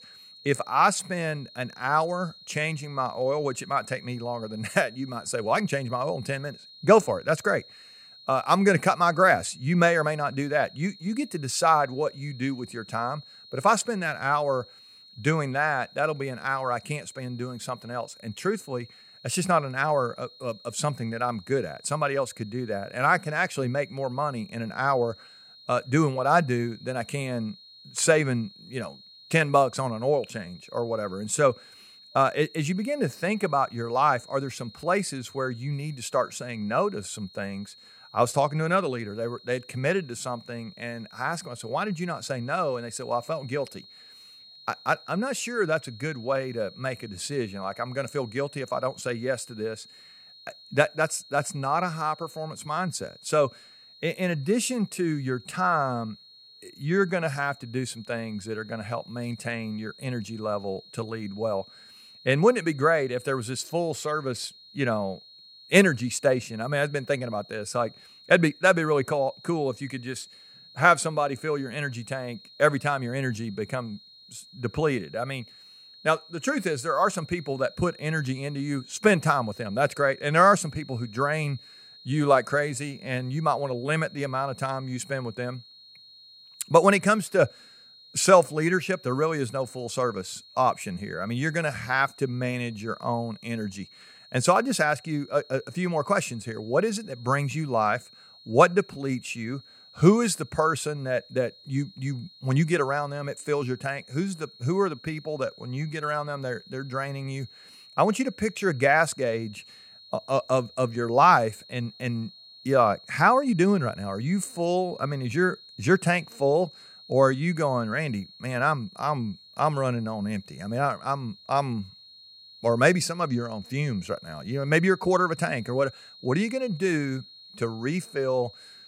if i spend an hour changing my oil which it might take me longer than that you might say well i can change my oil in 10 minutes go for it that's great uh, I'm going to cut my grass. You may or may not do that. You, you get to decide what you do with your time. But if I spend that hour doing that, that'll be an hour I can't spend doing something else. And truthfully, that's just not an hour of, of, of something that I'm good at. Somebody else could do that. And I can actually make more money in an hour uh, doing what I do than I can saving, you know, 10 bucks on an oil change or whatever. And so uh, as you begin to think about your life, are there some places where you need to start saying no to some things? I was talking to another leader. They were they had committed to something and I asked them, I said, why did you not say no? And they said, Well, I felt guilty. I, I I'm not sure that's a good way to make a decision. Like I'm gonna feel guilty if I don't say yes to this. That that's that's not a high performance mindset. So in, in addition to your time, you're gonna have to do some things that are gonna help maintain your energy level to lead well. And wouldn't it be great if there was this full service, you know energy station. I mean I've been thinking about this. Like that'd be that'd be really cool, cool if you could just have somebody fill your energy tank every time your energy becomes depleted. I mean, now the truth is there are some people that put energy into you, spend time with them. That's great. And there are some people who drain you like crazy and you might want to limit the amount of time you spend with them. But when it comes to self-leadership, there really is no full service option here. I mean you're gonna have to manage your own energy. And so I'll just ask you a a few more questions here. What is it that brings you life? What depletes you? Who is the person that, that you, you, when you get around them, it fills your tank? Who's the, who are the people that when you get around them, they're, they're draining you? I want you to picture a gas gauge uh, of, of your life and, and yeah, how are you doing right now? Are you full? I mean, is your, is your tank full or are you going, Randy, man, I'm, I'm, I'm running on empty. I mean, I'm, I'm, or maybe some of you are on fumes right now. You know, maybe you're a quarter of a tank, or what? What are you going to do to refill